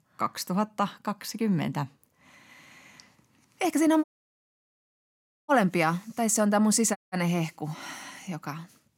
2020? Ehkä siinä on molempia. Tai se on tämä mun sisäinen hehku, joka